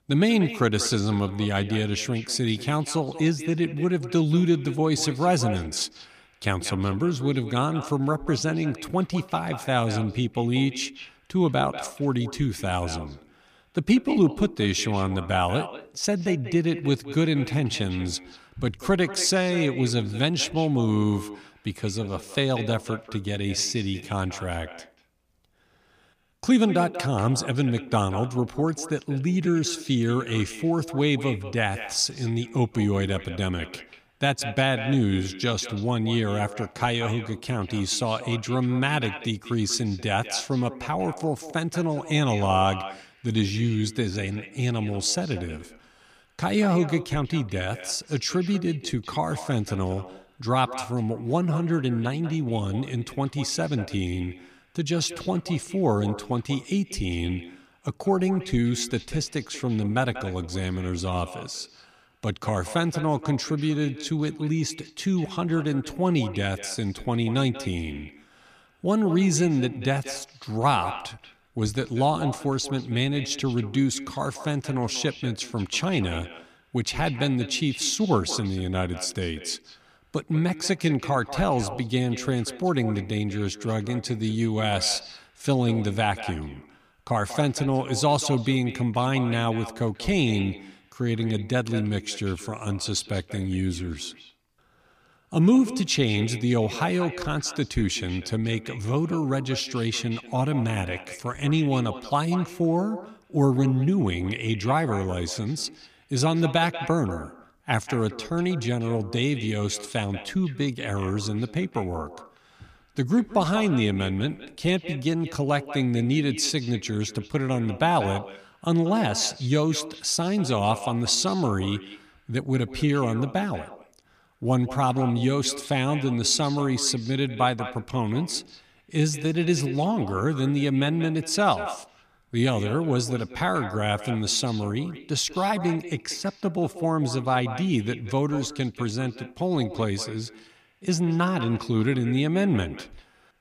The main criticism of the idea to shrink city council is that it would have diluted the voice of resonance. Council members would have gone from representing 25,000 people each to about 42,000. The people who put the issue on the ballot said they did it with good intentions, but critics say it was a vengeful move because of a failed effort to get a city contract. Cleveland.com's Evan McDonald reports that leaders fear a fourth wave of deaths in the opioid epidemic. That's bad news just one year after Cuyahoga County saw a dramatic decrease in deaths from a powerful fentanyl analog that is used as an animal sedative. Cuyahoga County deaths attributed to car fentanyl dropped from 191 in 2017. To just 24 in 2018, according to statistics from the medical examiner's office. But carfentanil contributed to at least 220 deaths in 2019. One reason that deaths dropped was that law enforcement managed to reduce carfentanil shipments from China, which had been the chief source in the United States but mexican cartels began transporting the dangerous drug into the u.s filling the vacuum carfentanyl is also being combined now with cocaine creating a deadly mixture for unsuspecting users a move to change the ohio constitution to make voter registration automatic for anyone applying for or renewing a driver license is on the back burner after Attorney General Dave Yost found two big errors in the paperwork. The group behind the amendment can't begin collecting the needed signatures to put it on the ballot unless Yost signs off on the summary that would appear on the ballot. One problem Yost found in the summary submitted by the proponents is that it is longer than the amendment itself. The other was that a paragraph in the summary describing acceptable forms of ID that voters can present at polling places is not included in the amendment.